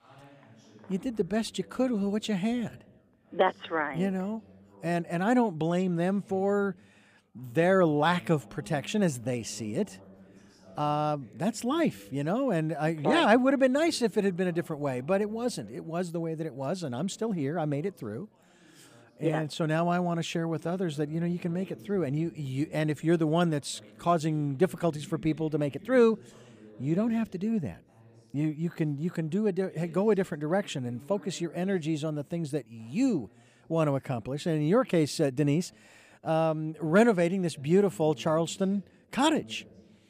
You did the best you could with what you had. That's right. You know, and and I don't blame them for their lack of protection as they see it. Um, that's life, you know, and I right. yeah, I would have been nice if it had been a different way, but it wasn't. It was the way that it was and I'm still here. I made it through. And yeah. so now I want to share with others that you know, you can make it through and you, you and if you're the one that's causing difficulties for people to make it through, you don't have to do that you you can you can do a di- go a different direction and focus your energies on the things that you want to accomplish and in your case uh, denise um, renovating this beautiful charleston cottage